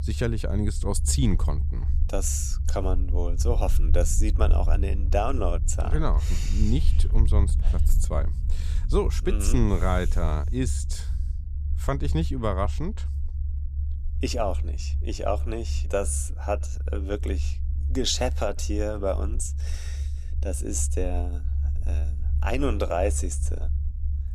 sicherlich einiges daraus ziehen konnten. Das kann man wohl so hoffen. Das sieht man auch an den download Genau, nicht umsonst Platz 2. So, Spitzenreiter mhm. ist, fand ich nicht überraschend. Ich auch nicht, ich auch nicht. Das hat wirklich gescheppert hier bei uns. Das ist der äh, 31.